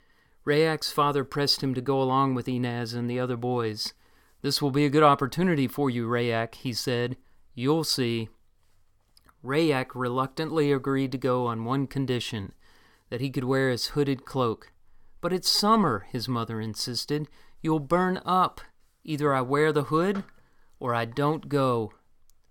Rayak's father pressed him to go along with Inaz and the other boys. This will be a good opportunity for you, Rayak, he said. You'll see. Rayak reluctantly agreed to go on one condition, that he could wear his hooded cloak. But it's summer, his mother insisted. You'll burn up. Either I wear the hood or I don't go.